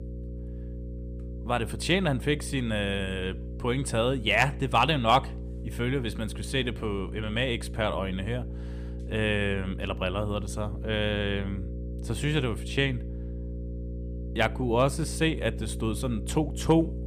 Var det fortjent at han fik sin øh, Point taget Ja det var det nok. nok Hvis man skulle se det på MMA ekspert øjne her øh, Eller briller hedder det så øh, Så synes jeg det var fortjent Jeg kunne også se At det stod sådan 2-2